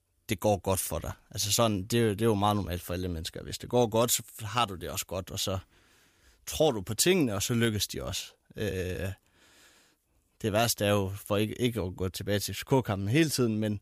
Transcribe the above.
det går godt for dig. Altså sådan, det, det er jo meget normalt for alle mennesker. Hvis det går godt, så har du det også godt, og så tror du på tingene, og så lykkes de også. Øh, det værste er jo for ikke, ikke at gå tilbage til FCK-kampen hele tiden, men,